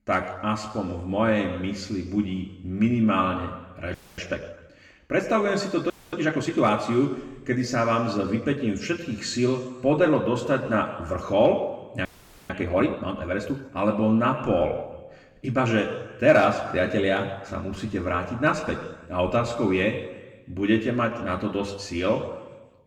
tak aspoň v mojej mysli budí minimálne rešpekt. Predstavujem si to totiž ako situáciu, kedy sa vám s vypetím všetkých síl podarilo dostať na vrchol nejakej hory, Mount Everestu, alebo na pol. Ibaže teraz, priatelia, sa musíte vrátiť naspäť. A otázkou je, budete mať na to dosť síl?